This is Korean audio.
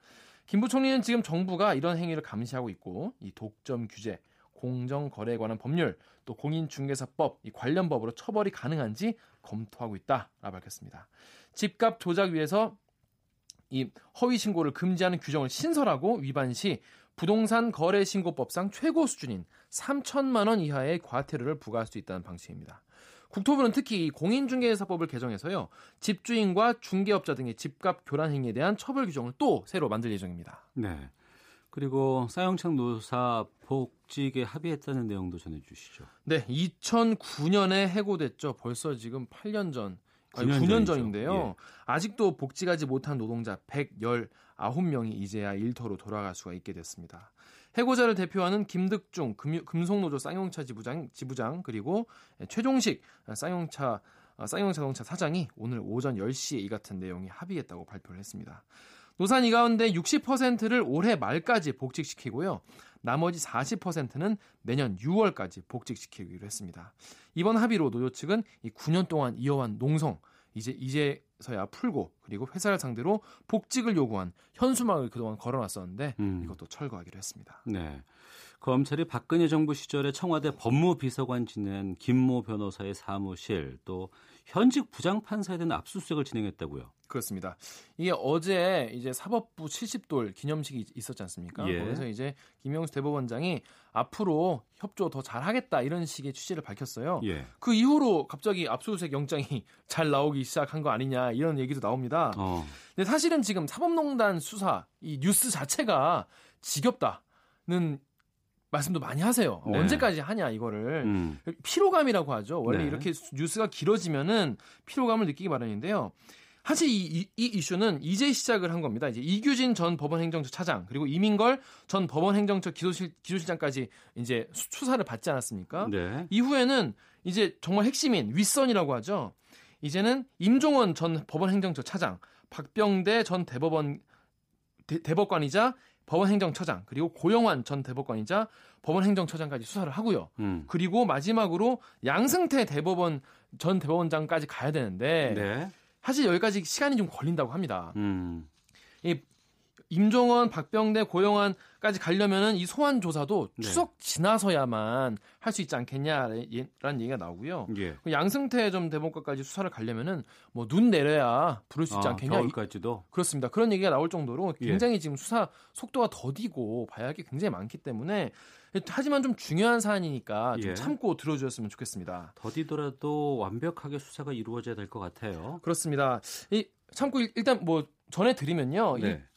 김부총리는 지금 정부가 이런 행위를 감시하고 있고 이 독점 규제, 공정 거래에 관한 법률 또 공인 중개사법 이 관련법으로 처벌이 가능한지. 검토하고 있다라 밝혔습니다. 집값 조작 위해서 이 허위 신고를 금지하는 규정을 신설하고 위반 시 부동산 거래 신고법상 최고 수준인 3천만 원 이하의 과태료를 부과할 수 있다는 방침입니다. 국토부는 특히 공인중개사법을 개정해서요 집주인과 중개업자 등의 집값 교란 행위에 대한 처벌 규정을 또 새로 만들 예정입니다. 네. 그리고 쌍용차 노사 복직에 합의했다는 내용도 전해주시죠. 네, 2009년에 해고됐죠. 벌써 지금 8년 전, 9년, 아니, 9년 전전 전인데요. 예. 아직도 복지하지 못한 노동자 119명이 이제야 일터로 돌아갈 수가 있게 됐습니다. 해고자를 대표하는 김득중 금속노조 쌍용차 지부장, 지부장 그리고 최종식 쌍용차 쌍용자동차 사장이 오늘 오전 10시에 이 같은 내용이 합의했다고 발표를 했습니다. 노산 이 가운데 60%를 올해 말까지 복직시키고요. 나머지 40%는 내년 6월까지 복직시키기로 했습니다. 이번 합의로 노조 측은 9년 동안 이어온 농성, 이제, 이제서야 풀고, 그리고 회사를 상대로 복직을 요구한 현수막을 그동안 걸어놨었는데, 이것도 철거하기로 했습니다. 음. 네. 그 검찰이 박근혜 정부 시절에 청와대 법무비서관 지낸 김모 변호사의 사무실, 또 현직 부장판사에 대한 압수수색을 진행했다고요. 그렇습니다. 이게 어제 이제 사법부 70돌 기념식이 있었지 않습니까? 그래서 예. 이제 김영수 대법원장이 앞으로 협조 더 잘하겠다 이런 식의 취지를 밝혔어요. 예. 그 이후로 갑자기 압수수색 영장이 잘 나오기 시작한 거 아니냐 이런 얘기도 나옵니다. 어. 근데 사실은 지금 사법 농단 수사 이 뉴스 자체가 지겹다 는 말씀도 많이 하세요. 네. 언제까지 하냐 이거를. 음. 피로감이라고 하죠. 원래 네. 이렇게 뉴스가 길어지면은 피로감을 느끼기 마련인데요. 사실 이이 이, 이 이슈는 이제 시작을 한 겁니다. 이제 이규진 전 법원행정처 차장, 그리고 이민걸 전 법원행정처 기소실기소실장까지 이제 수, 수사를 받지 않았습니까? 네. 이후에는 이제 정말 핵심인 윗선이라고 하죠. 이제는 임종원 전 법원행정처 차장, 박병대 전 대법원 대, 대법관이자 법원행정처장, 그리고 고영환 전 대법관이자 법원행정처장까지 수사를 하고요. 음. 그리고 마지막으로 양승태 대법원 전 대법원장까지 가야 되는데 네. 사실, 여기까지 시간이 좀 걸린다고 합니다. 음. 예. 임종원, 박병대, 고영환까지 가려면은 이 소환 조사도 네. 추석 지나서야만 할수 있지 않겠냐라는 얘기가 나오고요. 예. 양승태 좀 대법관까지 수사를 가려면은 뭐눈 내려야 부를 수 있지 아, 않겠냐? 겨울까지도 그렇습니다. 그런 얘기가 나올 정도로 굉장히 예. 지금 수사 속도가 더디고 봐야 할게 굉장히 많기 때문에 하지만 좀 중요한 사안이니까 예. 좀 참고 들어주셨으면 좋겠습니다. 더디더라도 완벽하게 수사가 이루어져야 될것 같아요. 그렇습니다. 이, 참고 일단 뭐. 전해드리면요. 네. 이